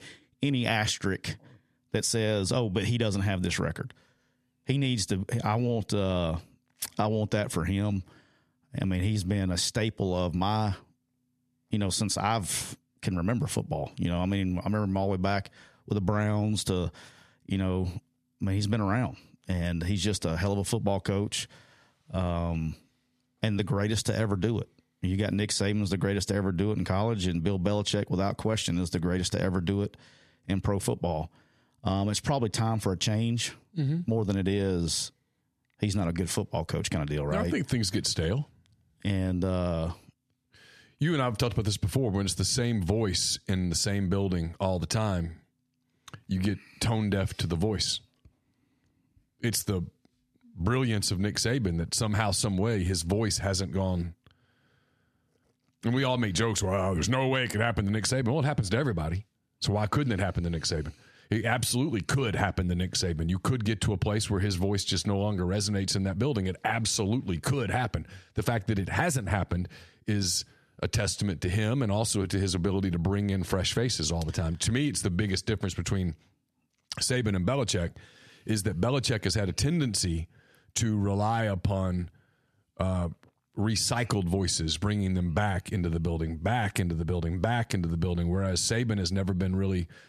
any asterisk that says, "Oh, but he doesn't have this record." He needs to I want uh I want that for him. I mean, he's been a staple of my you know, since I've can remember football, you know. I mean, I remember him all the way back with the Browns, to you know, I mean, he's been around, and he's just a hell of a football coach, um, and the greatest to ever do it. You got Nick Saban's the greatest to ever do it in college, and Bill Belichick, without question, is the greatest to ever do it in pro football. Um, it's probably time for a change, mm-hmm. more than it is. He's not a good football coach, kind of deal, right? No, I think things get stale, and uh, you and I have talked about this before. When it's the same voice in the same building all the time. You get tone deaf to the voice. It's the brilliance of Nick Saban that somehow, some way, his voice hasn't gone. And we all make jokes, well, there's no way it could happen to Nick Saban. Well, it happens to everybody. So why couldn't it happen to Nick Saban? It absolutely could happen to Nick Saban. You could get to a place where his voice just no longer resonates in that building. It absolutely could happen. The fact that it hasn't happened is. A testament to him, and also to his ability to bring in fresh faces all the time. To me, it's the biggest difference between Saban and Belichick, is that Belichick has had a tendency to rely upon uh, recycled voices, bringing them back into the building, back into the building, back into the building. Whereas Sabin has never been really